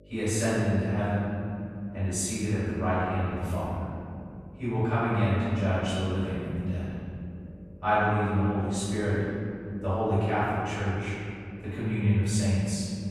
He ascended into heaven and is seated at the right hand of the Father. He will come again to judge the living and the dead. I believe in the Holy Spirit. The Holy Catholic Church, the communion of saints,